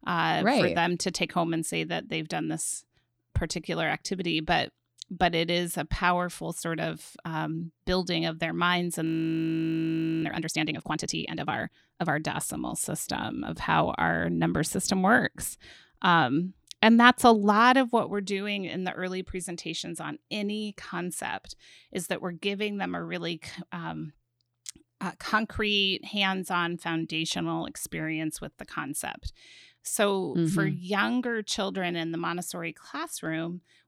uh right. for them to take home and say that they've done this particular activity but but it is a powerful sort of um, building of their minds and their understanding of quantity and of our of our decimal system of how our number system works um, and that's a lot of what we're doing in the early presentations on any concept is that we're giving them a really c- um, a concrete hands-on foundational experience with the concept so mm-hmm. for younger children in the montessori classroom